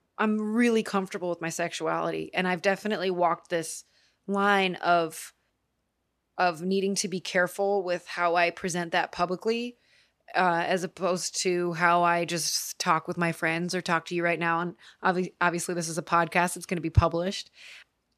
I'm really comfortable with my sexuality, and I've definitely walked this line of of needing to be careful with how I present that publicly, uh, as opposed to how I just talk with my friends or talk to you right now. And obviously, obviously this is a podcast; it's going to be published.